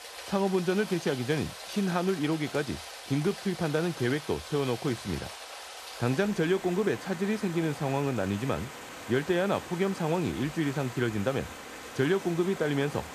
상업운전을 개시하기 전인 신한울 1호기까지 긴급 투입한다는 계획도 세워놓고 있습니다. 당장 전력 공급에 차질이 생기는 상황은 아니지만, 열대야나 폭염 상황이 일주일 이상 길어진다면, 전력 공급이 딸리면서,